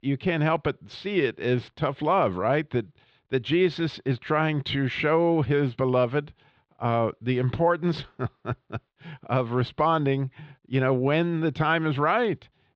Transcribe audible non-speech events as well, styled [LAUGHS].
you can't help but see it as tough love right that, that jesus is trying to show his beloved uh, the importance [LAUGHS] of responding you know when the time is right